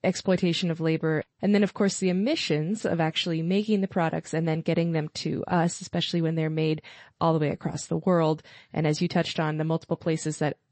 exploitation of labor and then of course the emissions of actually making the products and then getting them to us especially when they're made all the way across the world and as you touched on the multiple places that